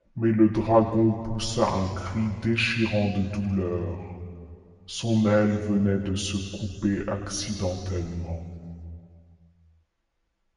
mais le dragon poussa un cri déchirant de douleur. Son aile venait de se couper accidentellement.